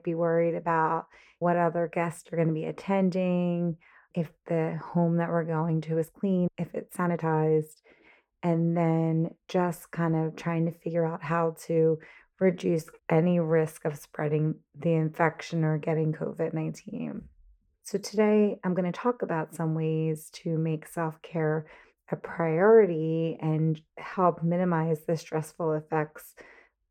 be worried about what other guests are going to be attending. If the home that we're going to is clean, if it's sanitized, and then just kind of trying to figure out how to reduce any risk of spreading the infection or getting COVID 19. So, today I'm going to talk about some ways to make self care a priority and help minimize the stressful effects